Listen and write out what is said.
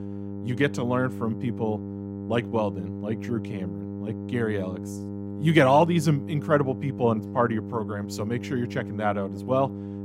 You get to learn from people like Weldon, like Drew Cameron, like Gary Alex. You get all these incredible people, and it's part of your program. So make sure you're checking that out as well.